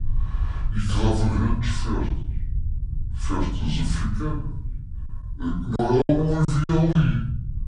e que dava grandes festas, festas africanas. Não, ela não vivia ali.